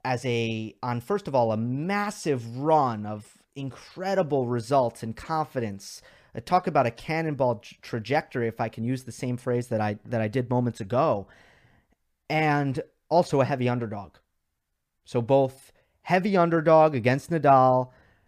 as a on first of all a massive run of incredible results and confidence. I talk about a cannonball trajectory, if I can use the same phrase that I that I did moments ago. And also a heavy underdog. So both Heavy underdog against Nadal,